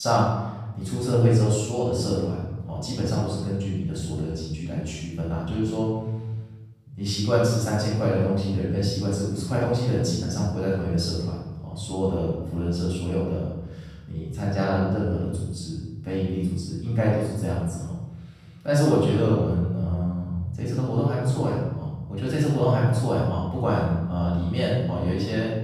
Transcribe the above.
上你出社会之后，所有的社团好，基本上都是根据你的所得几聚来区分呐、啊。就是说，你习惯吃三千块的东西的人，跟习惯吃五十块东西的人，基本上不会在同一个社团哦。所有的福伦社，所有的你参加了任何的组织、非盈利组织，应该都是这样子哈。但是我觉得我们嗯、呃、这一次的活动还不错诶。哦，我觉得这次活动还不错诶。哈、哦，不管呃里面哈、哦、有一些